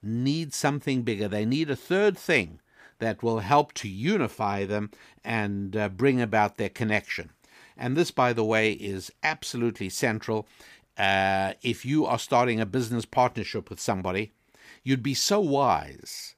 need something bigger. They need a third thing that will help to unify them and uh, bring about their connection. And this, by the way, is absolutely central. Uh, if you are starting a business partnership with somebody, you'd be so wise